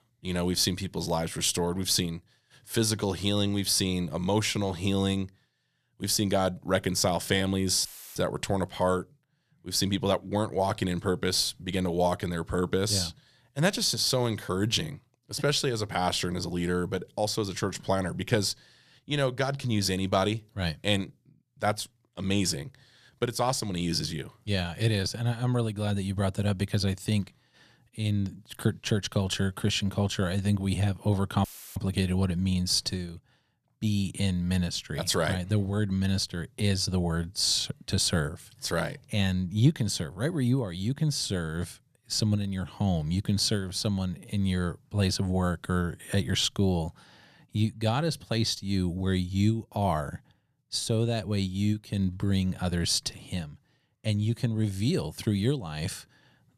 you know we've seen people's lives restored we've seen physical healing we've seen emotional healing we've seen God reconcile families that were torn apart we've seen people that weren't walking in purpose begin to walk in their purpose yeah. and that just is so encouraging especially as a pastor and as a leader but also as a church planner because you know God can use anybody right and that's amazing but it's awesome when he uses you. Yeah, it is, and I, I'm really glad that you brought that up because I think in cr- church culture, Christian culture, I think we have overcomplicated what it means to be in ministry. That's right. right? The word minister is the words to serve. That's right. And you can serve right where you are. You can serve someone in your home. You can serve someone in your place of work or at your school. You, God has placed you where you are. So that way, you can bring others to Him and you can reveal through your life